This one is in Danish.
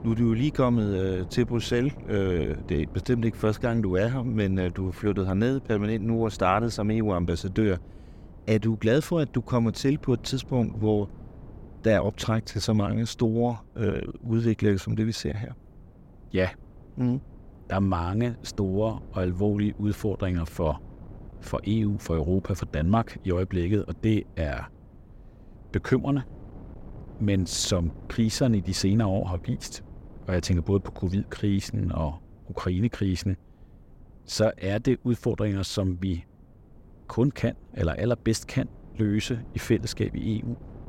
Nu er du jo lige kommet uh, til Bruxelles. Uh, det er bestemt ikke første gang, du er her, men uh, du er flyttet ned permanent nu og startet som EU-ambassadør. Er du glad for, at du kommer til på et tidspunkt, hvor der er optrægt til så mange store øh, udviklinger, som det vi ser her? Ja. Mm. Der er mange store og alvorlige udfordringer for, for EU, for Europa, for Danmark i øjeblikket, og det er bekymrende. Men som kriserne i de senere år har vist, og jeg tænker både på covid-krisen og ukrainekrisen, så er det udfordringer, som vi kun kan, eller allerbedst kan løse i fællesskab i EU,